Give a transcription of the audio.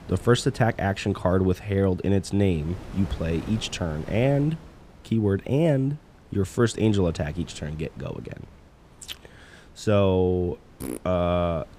the first attack action card with Herald in its name, you play each turn and keyword and your first angel attack each turn, get go again. So,